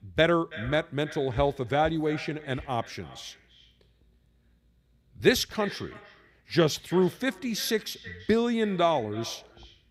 better met- mental health evaluation and options. This country just threw $56 billion